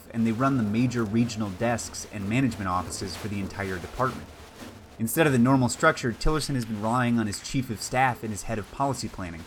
and they run the major regional desks and management offices for the entire department. Instead of the normal structure, Tillerson has been relying on his chief of staff and his head of policy planning,